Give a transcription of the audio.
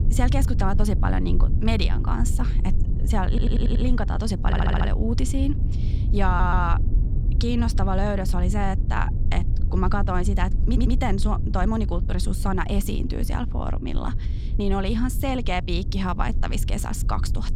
siellä keskustellaan tosi paljon niin kuin median kanssa. Että siellä linkataan tosi paljon uutisiin ja kiinnostava löydös oli se, että, että, kun mä katsoin sitä, että miten tuo monikulttuurisuus sana esiintyy siellä foorumilla, niin oli ihan selkeä piikki havaittavissa kesässä